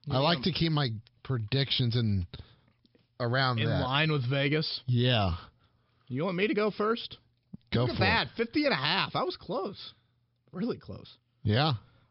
Yeah. I like to keep my predictions in, around In that. line with Vegas? Yeah. You want me to go first? Go Look at for that. It. 50 and a half I was close really close yeah